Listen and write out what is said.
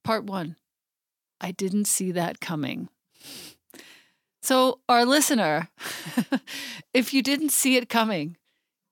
Part one, I didn't see that coming. So our listener, if you didn't see it coming,